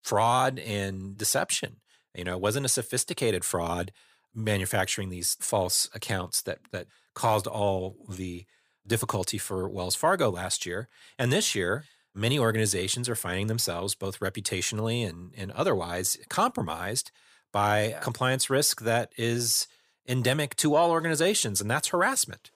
fraud and deception you know it wasn't a sophisticated fraud manufacturing these false accounts that that caused all the difficulty for Wells Fargo last year and this year many organizations are finding themselves both reputationally and and otherwise compromised by yeah. compliance risk that is endemic to all organizations and that's harassment